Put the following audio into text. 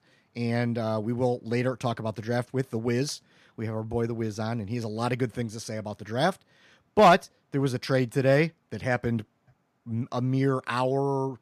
and uh, we will later talk about the draft with the wiz we have our boy the wiz on and he has a lot of good things to say about the draft but there was a trade today that happened m- a mere hour or